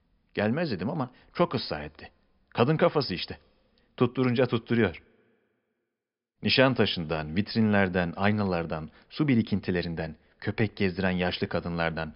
Gelmez dedim ama çok ısrar etti. Kadın kafası işte. Tutturunca tutturuyor. Nişan taşından, vitrinlerden, aynalardan, su birikintilerinden, köpek gezdiren yaşlı kadınlardan,